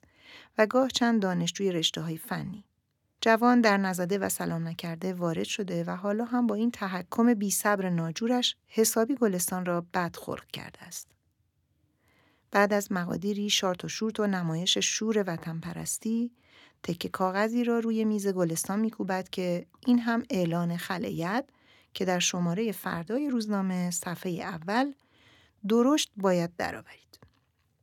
و گاه چند دانشجوی رشته های فنی. جوان در نزده و سلام نکرده وارد شده و حالا هم با این تحکم بی صبر ناجورش حسابی گلستان را بد خرق کرده است. بعد از مقادیری شارت و شورت و نمایش شور و پرستی، تک کاغذی را روی میز گلستان میکوبد که این هم اعلان خلیت که در شماره فردای روزنامه صفحه اول درشت باید درابید.